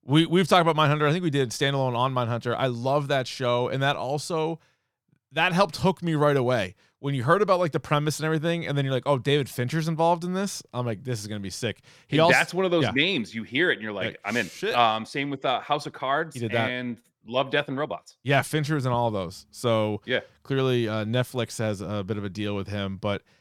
yes. we we've talked about Mindhunter. I think we did standalone on Mindhunter. I love that show and that also that helped hook me right away when you heard about like the premise and everything, and then you're like, "Oh, David Fincher's involved in this." I'm like, "This is gonna be sick." He also, that's one of those yeah. names you hear it and you're like, like "I'm in." Shit. Um, same with uh, House of Cards and that. Love, Death and Robots. Yeah, Fincher's is in all of those. So yeah, clearly uh, Netflix has a bit of a deal with him. But